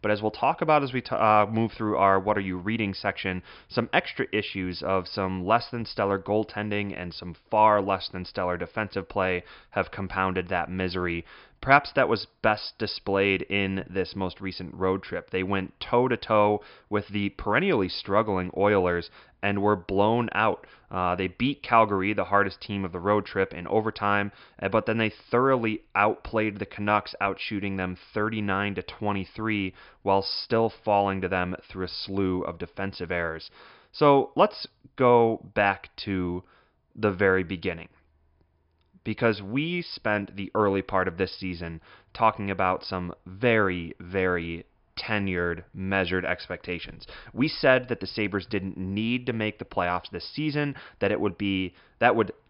But as we'll talk about as we uh, move through our What Are You Reading section, some extra issues of some less than stellar goaltending and some far less than stellar defensive play have compounded that misery. Perhaps that was best displayed in this most recent road trip. They went toe to toe with the perennially struggling Oilers and were blown out uh, they beat calgary the hardest team of the road trip in overtime but then they thoroughly outplayed the canucks outshooting them 39 to 23 while still falling to them through a slew of defensive errors so let's go back to the very beginning because we spent the early part of this season talking about some very very Tenured measured expectations. We said that the Sabres didn't need to make the playoffs this season, that it would be that would